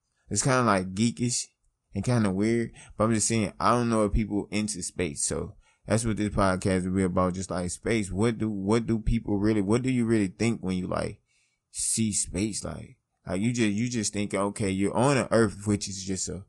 it's kind of like geekish and kind of weird but i'm just saying i don't know if people into space so that's what this podcast will be about just like space what do what do people really what do you really think when you like see space like like you just you just think okay you're on an earth which is just a